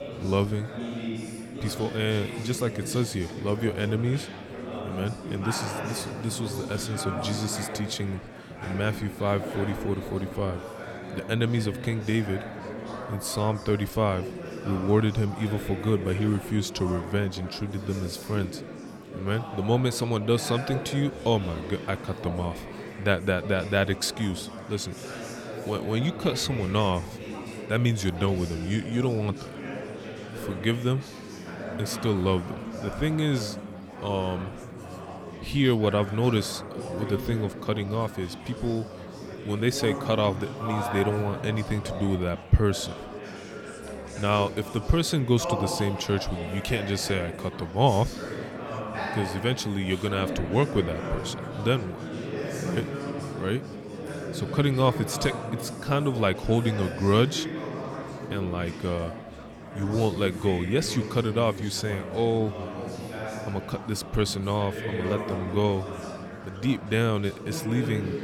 loving, peaceful, and just like it says here, love your enemies. Amen. And this is this this was the essence of Jesus' teaching in Matthew five, forty-four to forty-five. The enemies of King David in Psalm thirty five rewarded him evil for good, but he refused to revenge and treated them as friends. Amen. The moment someone does something to you, oh my God, I cut them off. That that that that excuse. Listen, when, when you cut someone off, that means you're done with them. You you don't want that. Forgive them and still love them. The thing is, um, here what i've noticed with the thing of cutting off is people when they say cut off that means they don't want anything to do with that person now if the person goes to the same church with you you can't just say i cut them off because eventually you're going to have to work with that person then what right right so cutting off it's te- it's kind of like holding a grudge and like uh you won't let go yes you cut it off you're saying oh I'ma cut this person off. I'ma let them go, but deep down, it's leaving.